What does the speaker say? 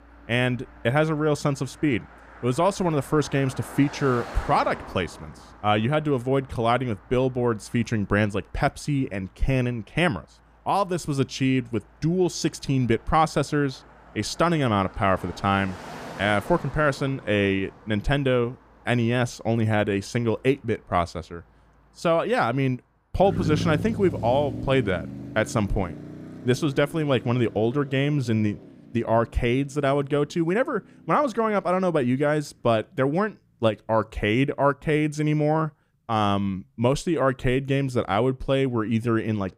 and it has a real sense of speed. It was also one of the first games to feature product placements. Uh, you had to avoid colliding with billboards featuring brands like Pepsi and Canon cameras. All of this was achieved with dual 16 bit processors, a stunning amount of power for the time. Uh, for comparison, a Nintendo NES only had a single 8 bit processor. So, yeah, I mean, pole position, I think we've all played that at some point. This was definitely like one of the older games in the. The arcades that I would go to. We never, when I was growing up, I don't know about you guys, but there weren't like arcade arcades anymore. Um, most of the arcade games that I would play were either in